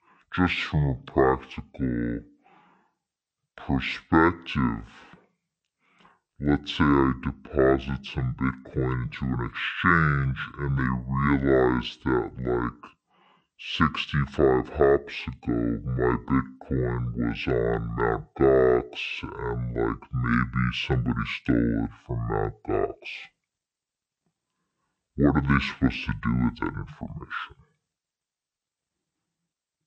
just from a practical perspective, let's say I deposit some Bitcoin into an exchange, and they realize that like sixty-five hops ago, my Bitcoin was on Mount Gox, and like maybe somebody stole it from Mount Gox. What are they supposed to do with that information?